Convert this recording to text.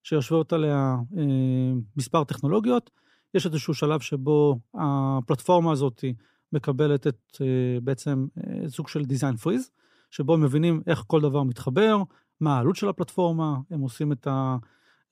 שיושבות עליה מספר טכנולוגיות, יש איזשהו שלב שבו הפלטפורמה הזאת מקבלת את, בעצם, את סוג של design freeze, שבו הם מבינים איך כל דבר מתחבר, מה העלות של הפלטפורמה, הם עושים את